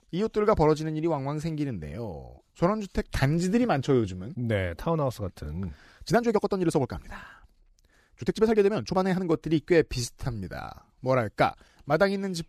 이웃들과 벌어지는 일이 왕왕 생기는데요. 전원주택 단지들이 많죠, 요즘은. 네, 타운하우스 같은. 지난주에 겪었던 일을 써볼까 합니다. 주택집에 살게 되면 초반에 하는 것들이 꽤 비슷합니다. 뭐랄까 마당 있는